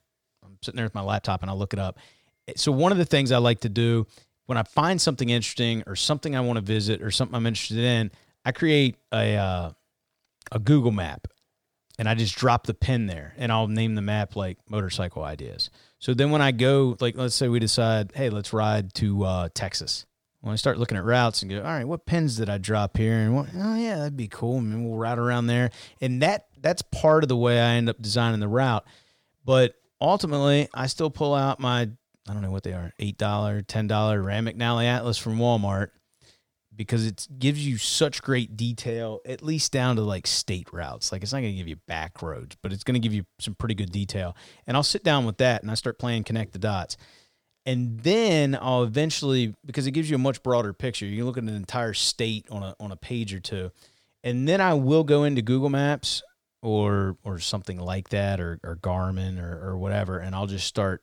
i'm sitting there with my laptop and i'll look it up so one of the things i like to do when i find something interesting or something i want to visit or something i'm interested in i create a uh, a google map and i just drop the pin there and i'll name the map like motorcycle ideas so then when I go like let's say we decide hey let's ride to uh Texas. When well, I start looking at routes and go all right what pins did I drop here and what oh yeah that'd be cool and then we'll ride around there and that that's part of the way I end up designing the route. But ultimately I still pull out my I don't know what they are $8 $10 Ram McNally atlas from Walmart. Because it gives you such great detail, at least down to like state routes. Like it's not going to give you back roads, but it's going to give you some pretty good detail. And I'll sit down with that and I start playing connect the dots. And then I'll eventually, because it gives you a much broader picture, you can look at an entire state on a, on a page or two. And then I will go into Google Maps or or something like that or, or Garmin or, or whatever. And I'll just start